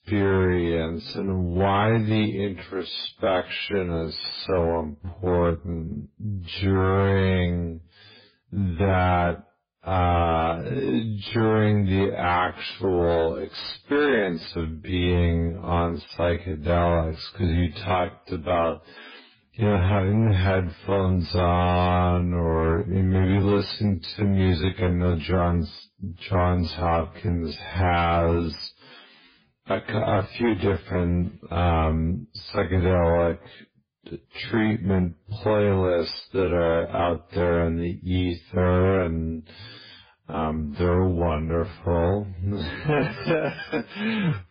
and why the introspection is so important during that uh during the actual experience of being on psychedelics. Cause you talked about, you know, having the headphones on or maybe listening to music. I know Johns Johns Hopkins has a, a few different um, psychedelic treatment playlists that are out there in the ether, and um, they're wonderful.